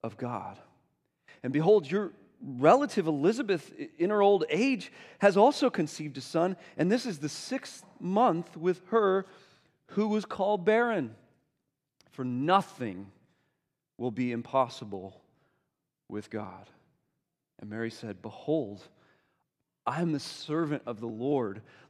of God. And behold, you're Relative Elizabeth, in her old age, has also conceived a son, and this is the sixth month with her who was called barren. For nothing will be impossible with God. And Mary said, Behold, I am the servant of the Lord.